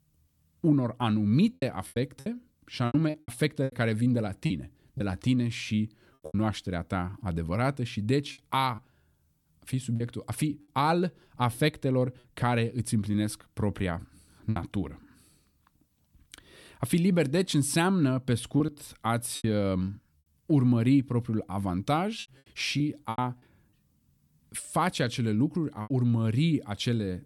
unor anumite afecte, și anume afectele care vin de la tine, de la tine și cunoașterea ta adevărată, și deci a a fi subiectul, a fi al afectelor care îți împlinesc propria natură. A fi liber, deci, înseamnă, pe scurt, a-ți uh, urmări propriul avantaj și a face acele lucruri, a urmări acele